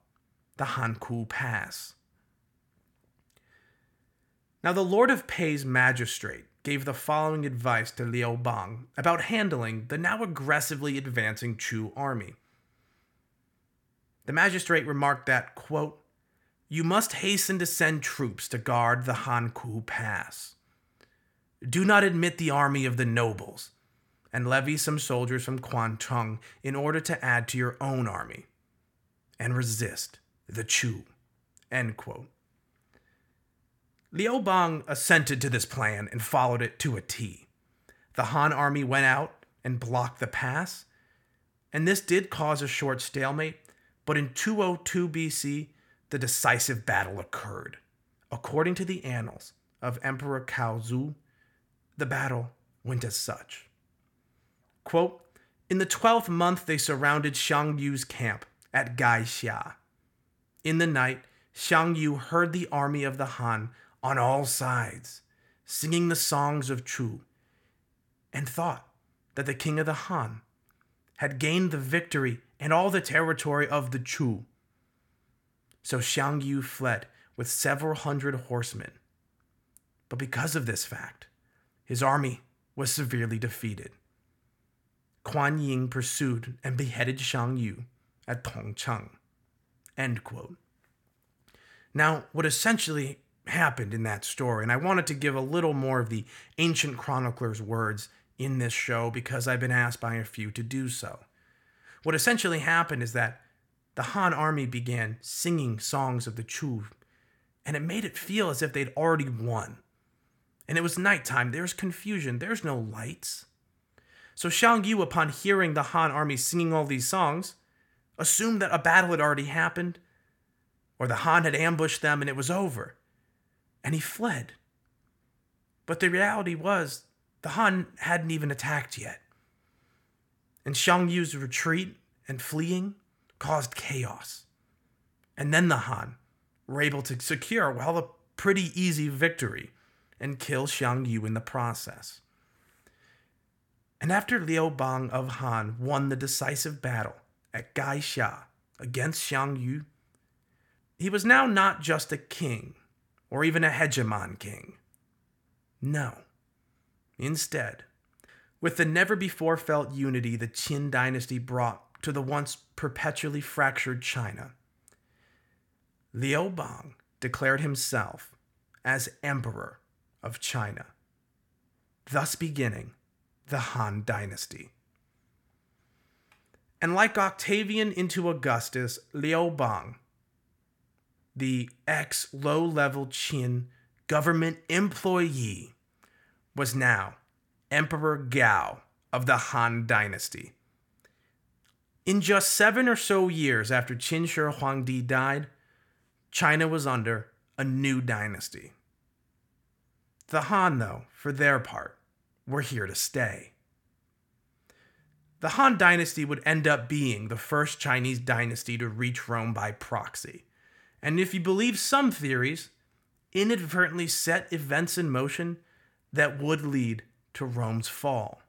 the Hankou Pass. Now, the Lord of Pei's magistrates, gave the following advice to Liu Bang about handling the now-aggressively advancing Chu army. The magistrate remarked that, quote, You must hasten to send troops to guard the Hankou Pass. Do not admit the army of the nobles, and levy some soldiers from Kwantung in order to add to your own army, and resist the Chu." End quote. Liu Bang assented to this plan and followed it to a T. The Han army went out and blocked the pass, and this did cause a short stalemate, but in 202 BC, the decisive battle occurred. According to the annals of Emperor Cao Zu, the battle went as such. Quote, in the 12th month, they surrounded Xiang Yu's camp at Gaixia. In the night, Xiang Yu heard the army of the Han on all sides, singing the songs of Chu, and thought that the king of the Han had gained the victory and all the territory of the Chu. So Xiang Yu fled with several hundred horsemen. But because of this fact, his army was severely defeated. Quan Ying pursued and beheaded Xiang Yu at Tongcheng. End quote. Now, what essentially Happened in that story, and I wanted to give a little more of the ancient chroniclers' words in this show because I've been asked by a few to do so. What essentially happened is that the Han army began singing songs of the Chu, and it made it feel as if they'd already won. And it was nighttime, there's confusion, there's no lights. So Xiang Yu, upon hearing the Han army singing all these songs, assumed that a battle had already happened, or the Han had ambushed them and it was over. And he fled. But the reality was, the Han hadn't even attacked yet. And Xiang Yu's retreat and fleeing caused chaos. And then the Han were able to secure, well, a pretty easy victory and kill Xiang Yu in the process. And after Liu Bang of Han won the decisive battle at Gai Xia against Xiang Yu, he was now not just a king. Or even a hegemon king. No. Instead, with the never before felt unity the Qin dynasty brought to the once perpetually fractured China, Liu Bang declared himself as Emperor of China, thus beginning the Han dynasty. And like Octavian into Augustus, Liu Bang the ex-low-level qin government employee was now emperor gao of the han dynasty in just seven or so years after qin shi huangdi died china was under a new dynasty the han though for their part were here to stay the han dynasty would end up being the first chinese dynasty to reach rome by proxy and if you believe some theories, inadvertently set events in motion that would lead to Rome's fall.